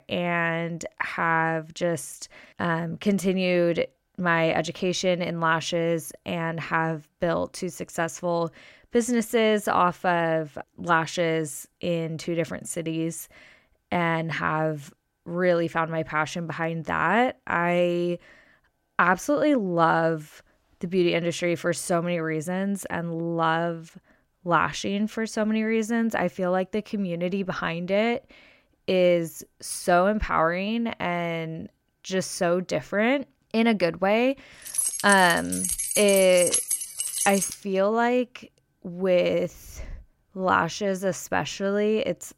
and have just um, continued. My education in lashes, and have built two successful businesses off of lashes in two different cities, and have really found my passion behind that. I absolutely love the beauty industry for so many reasons and love lashing for so many reasons. I feel like the community behind it is so empowering and just so different in a good way um it i feel like with lashes especially it's